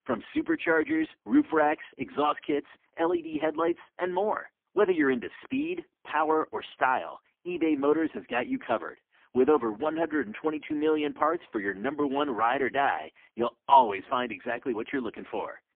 from superchargers, roof racks, exhaust kits, LED headlights, and more. Whether you're into speed, power, or style, eBay Motors has got you covered. With over 122 million parts for your number one ride or die, you'll always find exactly what you're looking for.